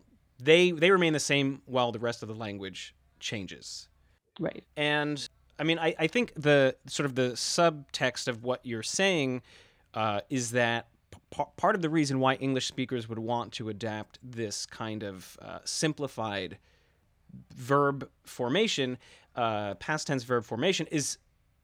they they remain the same while the rest of the language changes right and I mean I, I think the sort of the subtext of what you're saying uh, is that p- part of the reason why English speakers would want to adapt this kind of uh, simplified verb formation uh, past tense verb formation is,